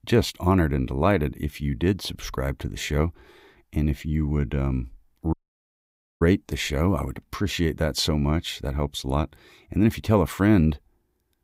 just honored and delighted if you did subscribe to the show. And if you would um, rate the show, I would appreciate that so much. That helps a lot. And then if you tell a friend,